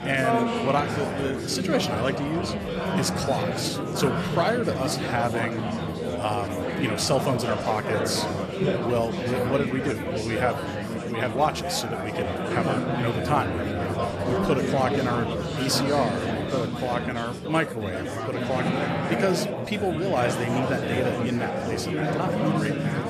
and what I, the, the, the situation I like to use is clocks. So prior to us having, um, you know, cell phones in our pockets, well, we, what did we do? Well, we have, we, we had watches so that we could have our, know the time wherever we are. We put a clock in our VCR. We put a clock in our microwave. We put a clock because people realize they need that data in that place in that time. Right.